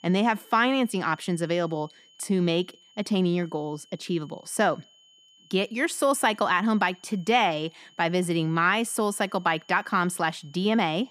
and they have financing options available to make attaining your goals achievable so get your soul cycle at-home bike today by visiting mysoulcyclebike.com slash dma